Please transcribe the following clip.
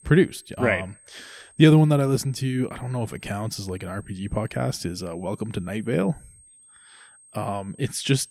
produced right um, the other one that i listened to i don't know if it counts is like an rpg podcast is uh, welcome to nightvale um it's just